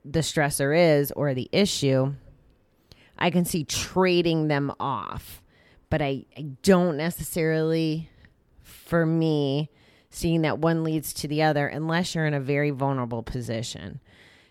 the stressor is or the issue. I can see trading them off, but I, I don't necessarily for me seeing that one leads to the other unless you're in a very vulnerable position.